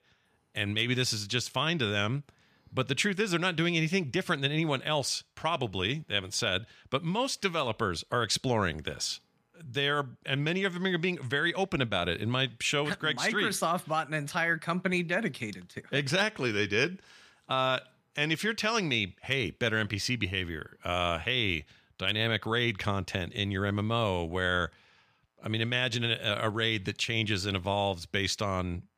and maybe this is just fine to them but the truth is, they're not doing anything different than anyone else. Probably, they haven't said. But most developers are exploring this. They're and many of them are being very open about it. In my show with Greg, Microsoft Street, bought an entire company dedicated to it. exactly they did. Uh, and if you're telling me, hey, better NPC behavior, uh, hey, dynamic raid content in your MMO, where I mean, imagine a raid that changes and evolves based on